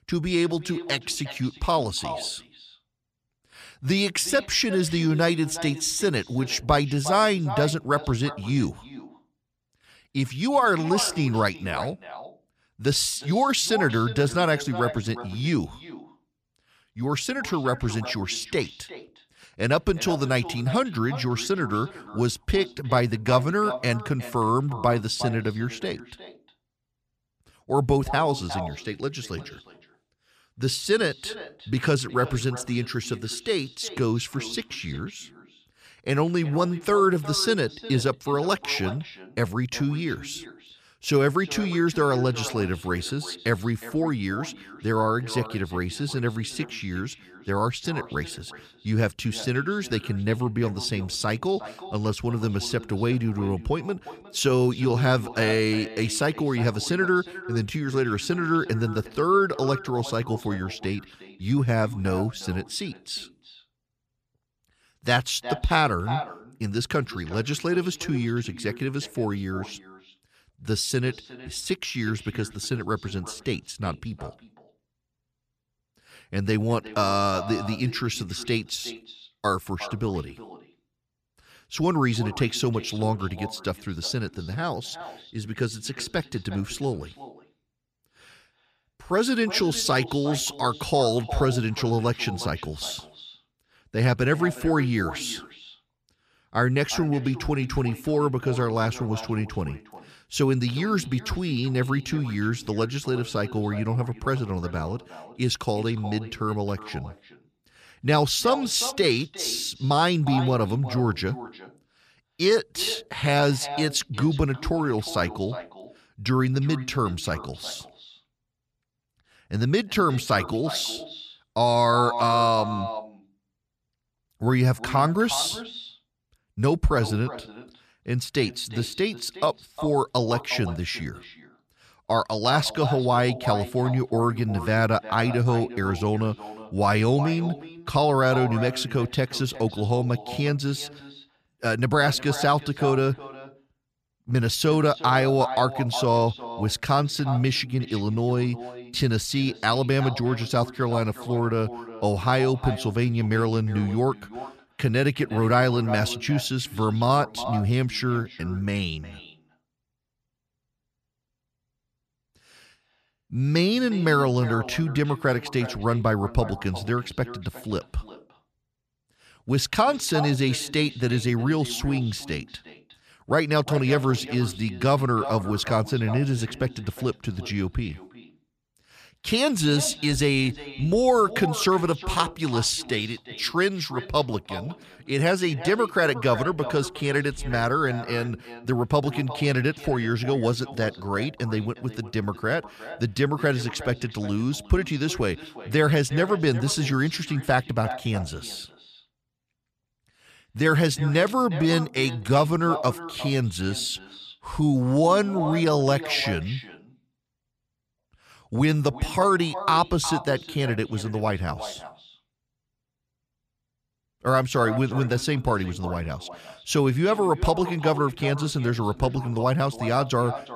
to be able to execute policies. The exception is the United States Senate, which by design doesn't represent you. If you are listening right now, the, your senator does not actually represent you, your senator represents your state. And up until the 1900s, your senator was picked by the governor and confirmed by the Senate of your state, or both houses in your state legislature. The Senate, because it represents the interests of the states, goes for six years, and only one third of the Senate is up for election every two years. So every two years there are legislative races. Every four years there are executive races. And every six years, there are Senate races. You have two senators. They can never be on the same cycle unless one of them is stepped away due to an appointment. So you'll have a, a cycle where you have a senator, and then two years later, a senator, and then the third electoral cycle for your state, you have no Senate seats. That's the pattern in this country. Legislative is two years, executive is four years. The Senate is six years because the Senate represents states, not people. And they want uh, the, the interests of the states are for stability. So, one reason it takes so much longer to get stuff through the Senate than the House is because it's expected to move slowly. Presidential cycles are called presidential election cycles, they happen every four years. Our next one will be 2024 because our last one was 2020. So, in the years between every two years, the legislative cycle where you don't have a president on the ballot is called a midterm election. Now, some states, mine being one of them, Georgia, it has its gubernatorial cycle during the midterm cycles. And the midterm cycles are um, where you have Congress, no president. And states. The states up for election this year are Alaska, Hawaii, California, Oregon, Nevada, Idaho, Arizona, Wyoming, Colorado, New Mexico, Texas, Oklahoma, Kansas, uh, Nebraska, South Dakota, Minnesota, Iowa, Arkansas, Wisconsin, Michigan, Illinois, Tennessee, Alabama, Georgia, South Carolina, Florida, Ohio, Pennsylvania, Maryland, New York. Connecticut, Rhode Island, Massachusetts, Vermont, New Hampshire, and Maine. Maine and Maryland are two Democratic states run by Republicans. They're expected to flip. Wisconsin is a state that is a real swing state. Right now, Tony Evers is the governor of Wisconsin, and it is expected to flip to the GOP. Kansas is a more conservative populist state. It trends Republican. It has a Democratic governor because candidates matter, and, and the Republican candidate four years ago wasn't that great, and they went with the Democrat. The Democrat is expected to lose. Put it to you this way. There has never been – this is your interesting fact about Kansas. There has never been a governor of Kansas who won re-election – when the party opposite that candidate was in the white house or i'm sorry when, when the same party was in the white house so if you have a republican governor of kansas and there's a republican in the white house the odds are